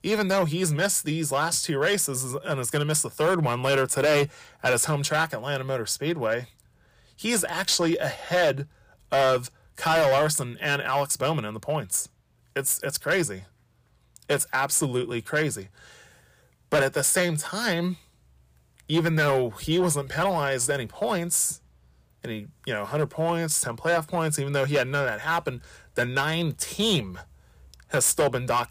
even though he's missed these last 2 races and is going to miss the third one later today at his home track Atlanta Motor Speedway, he's actually ahead of Kyle Larson and Alex Bowman in the points. It's it's crazy. It's absolutely crazy. But at the same time, even though he wasn't penalized any points any you know 100 points 10 playoff points even though he had none of that happen the 9 team has still been